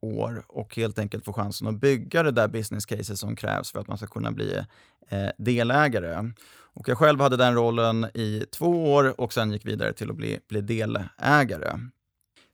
år och helt enkelt få chansen att bygga det där business caset som krävs för att man ska kunna bli delägare. Och jag själv hade den rollen i två år och sen gick vidare till att bli, bli delägare.